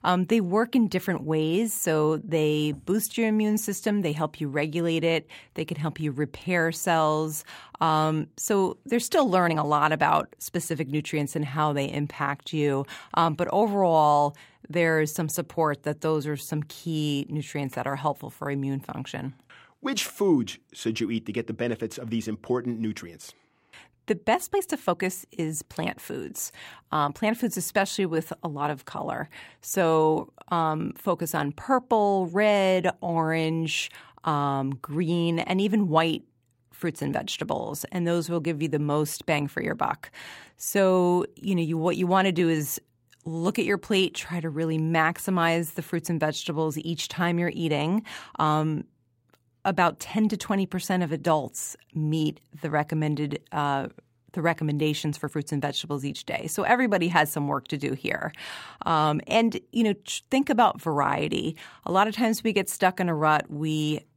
Um, they work in different ways. So, they boost your immune system, they help you regulate it, they can help you repair cells. Um, so, they're still learning a lot about specific nutrients and how they impact you. Um, but overall, there's some support that those are some key nutrients that are helpful for immune function which foods should you eat to get the benefits of these important nutrients. the best place to focus is plant foods um, plant foods especially with a lot of color so um, focus on purple red orange um, green and even white fruits and vegetables and those will give you the most bang for your buck so you know you, what you want to do is. Look at your plate, try to really maximize the fruits and vegetables each time you're eating. Um, About 10 to 20% of adults meet the recommended. the recommendations for fruits and vegetables each day, so everybody has some work to do here, um, and you know, think about variety. A lot of times we get stuck in a rut. We